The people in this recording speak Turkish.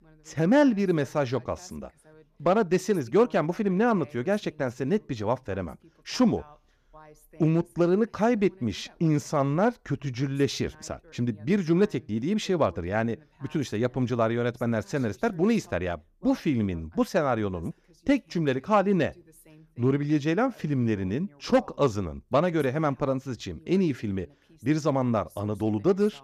temel bir mesaj yok aslında. Bana deseniz görken bu film ne anlatıyor gerçekten size net bir cevap veremem. Şu mu? Umutlarını kaybetmiş insanlar kötücülleşir. Mesela şimdi bir cümle tekniği diye bir şey vardır. Yani bütün işte yapımcılar, yönetmenler, senaristler bunu ister ya. Bu filmin, bu senaryonun tek cümlelik hali ne? Nuri Bilge Ceylan filmlerinin çok azının bana göre hemen paransız için en iyi filmi bir zamanlar Anadolu'dadır.